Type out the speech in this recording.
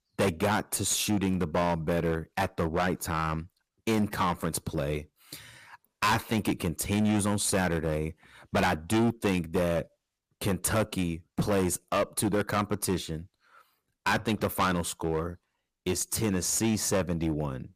they got to shooting the ball better at the right time in conference play. I think it continues on Saturday, but I do think that Kentucky plays up to their competition. I think the final score is Tennessee 71,